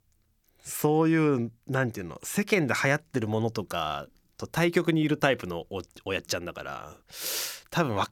そういうなんていうの世間で流行ってるものとかと対局にいるタイプのお,おやっちゃんだから多分わ